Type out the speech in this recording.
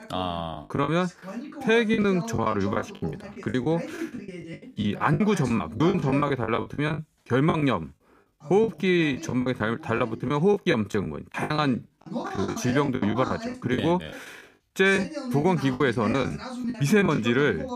아. 그러면 폐 기능 저하를 유발시킵니다. 그리고 이 안구 점막, 눈 점막에 달라붙으면 결막염, 호흡기 점막에 달라붙으면 호흡기 염증군, 다양한 그 질병들을 유발하죠. 그리고 네네. 제 보건 기구에서는 미세먼지를